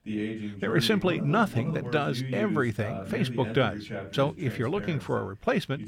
There is simply nothing that does everything Facebook does. So if you're looking for a replacement,